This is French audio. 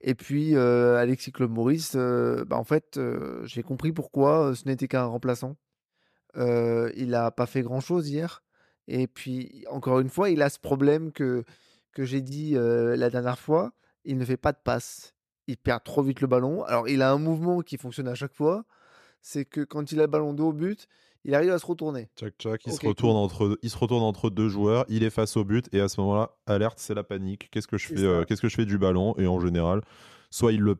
Et puis euh, Alexis Club Maurice, euh, bah, en fait, euh, j'ai compris pourquoi, ce n'était qu'un remplaçant. Euh, il n'a pas fait grand chose hier et puis encore une fois il a ce problème que que j'ai dit euh, la dernière fois il ne fait pas de passe, il perd trop vite le ballon alors il a un mouvement qui fonctionne à chaque fois c'est que quand il a le ballon dos au but, il arrive à se retourner tchac, tchac, il, okay. se retourne entre, il se retourne entre deux joueurs, il est face au but et à ce moment là alerte c'est la panique, qu'est-ce que je, fais, euh, qu'est-ce que je fais du ballon et en général Soit il le